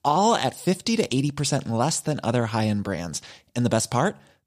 all at 50 to 80% less than other high end brands. And the best part?